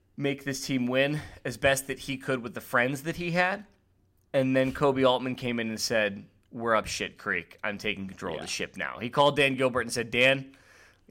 make this team win as best that he could with the friends that he had. And then Kobe Altman came in and said, We're up shit creek. I'm taking control yeah. of the ship now. He called Dan Gilbert and said, Dan.